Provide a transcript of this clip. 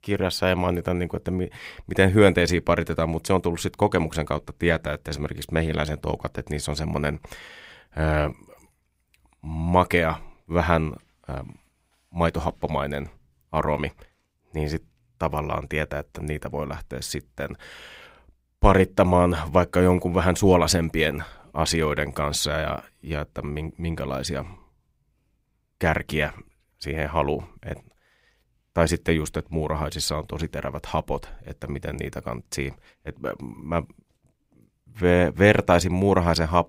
kirjassa ei mainita, niin kuin, että mi, miten hyönteisiä paritetaan, mutta se on tullut sitten kokemuksen kautta tietää, että esimerkiksi mehiläisen toukat, että niissä on semmoinen äh, makea, vähän äh, maitohappomainen aromi. Niin sitten tavallaan tietää, että niitä voi lähteä sitten parittamaan vaikka jonkun vähän suolaisempien asioiden kanssa ja, ja että minkälaisia kärkiä siihen haluaa. Tai sitten just, että muurahaisissa on tosi terävät hapot, että miten niitä kantaa. Mä, mä vertaisin muurahaisen